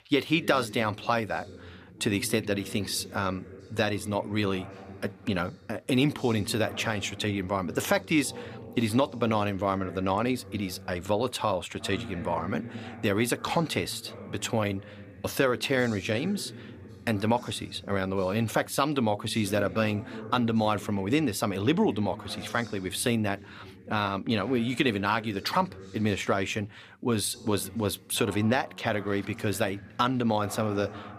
Yet he does downplay that to the extent that he thinks um, that is not really you know an import into that changed strategic environment. The fact is, it is not the benign environment of the '90s. It is a volatile strategic environment. There is a contest between authoritarian regimes and democracies around the world. In fact, some democracies that are being undermined from within, there's some illiberal democracies, frankly, we've seen that. Um, you know, you could even argue the Trump administration was, was, was sort of in that category because they undermined some of the,